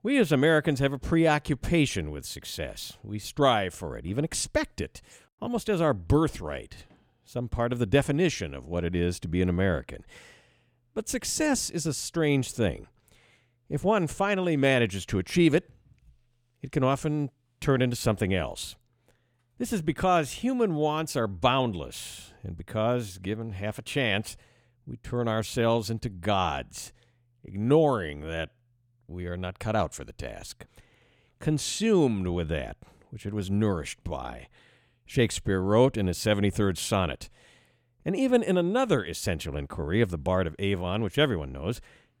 We as Americans have a preoccupation with success. We strive for it, even expect it, almost as our birthright, some part of the definition of what it is to be an American. But success is a strange thing. If one finally manages to achieve it, it can often turn into something else. This is because human wants are boundless, and because, given half a chance, we turn ourselves into gods, ignoring that we are not cut out for the task, consumed with that which it was nourished by. Shakespeare wrote in his 73rd Sonnet, and even in another essential inquiry of the Bard of Avon, which everyone knows,